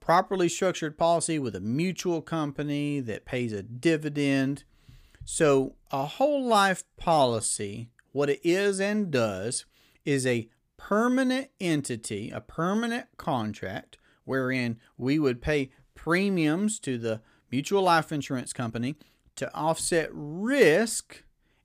properly structured policy with a mutual company that pays a dividend. So, a whole life policy. What it is and does is a permanent entity, a permanent contract, wherein we would pay premiums to the mutual life insurance company to offset risk